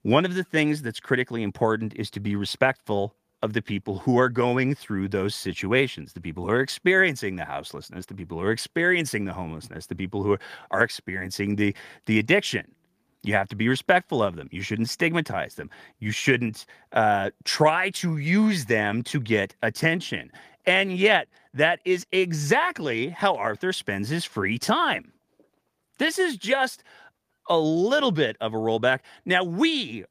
one of the things that's critically important is to be respectful of the people who are going through those situations the people who are experiencing the houselessness the people who are experiencing the homelessness the people who are experiencing the the addiction you have to be respectful of them you shouldn't stigmatize them you shouldn't uh, try to use them to get attention and yet that is exactly how arthur spends his free time this is just a little bit of a rollback now we